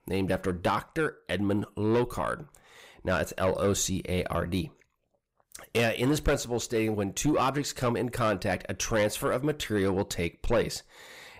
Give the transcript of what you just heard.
named after Dr. Edmund Locard. Now, it's L O C A R D. In this principle, stating when two objects come in contact, a transfer of material will take place.